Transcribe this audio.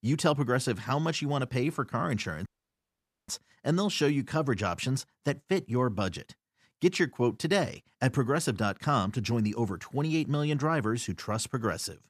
You tell Progressive how much you want to pay for car insurance, and they'll show you coverage options that fit your budget. Get your quote today at progressive.com to join the over 28 million drivers who trust Progressive.